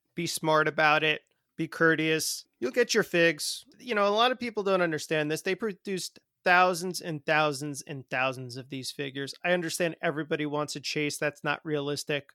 be smart about it, be courteous. You'll get your figs. You know, a lot of people don't understand this. They produced. Thousands and thousands and thousands of these figures. I understand everybody wants a chase. That's not realistic.